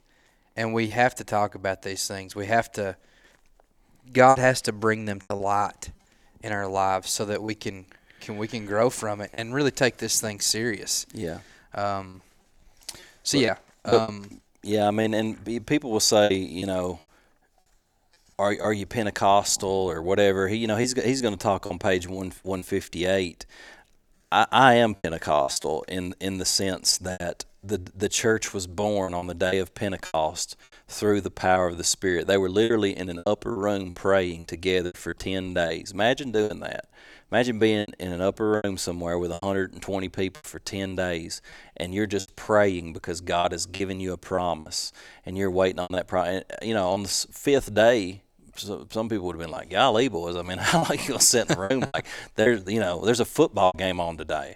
And we have to talk about these things. We have to God has to bring them to light in our lives so that we can, can we can grow from it and really take this thing serious. Yeah. Um, so but, yeah, but, um, yeah. I mean, and people will say, you know, are are you Pentecostal or whatever? He, you know, he's he's going to talk on page one one fifty eight. I, I am Pentecostal in in the sense that the the church was born on the day of Pentecost through the power of the Spirit. They were literally in an upper room praying together for ten days. Imagine doing that imagine being in an upper room somewhere with 120 people for 10 days and you're just praying because god has given you a promise and you're waiting on that promise. you know on the s- fifth day so, some people would have been like y'all boys i mean i like you to sit in the room like there's you know there's a football game on today